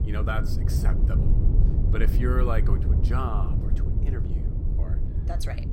You know, that's acceptable. But if you're like going to a job or to an interview or. That's right.